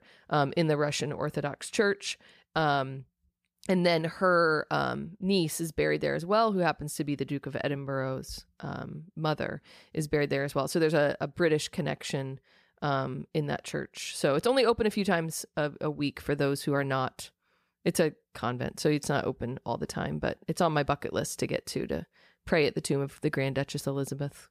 um, in the Russian Orthodox Church. Um, and then her um, niece is buried there as well, who happens to be the Duke of Edinburgh's um, mother, is buried there as well. So there's a, a British connection um, in that church. So it's only open a few times a, a week for those who are not. It's a convent, so it's not open all the time, but it's on my bucket list to get to to pray at the tomb of the Grand Duchess Elizabeth